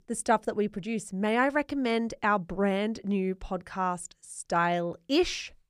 the stuff that we produce, may I recommend our brand new podcast, Style-ish,